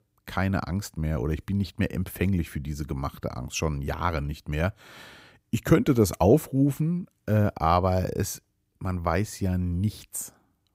keine Angst mehr oder ich bin nicht mehr empfänglich für diese gemachte Angst schon Jahre nicht mehr. Ich könnte das aufrufen, aber es man weiß ja nichts.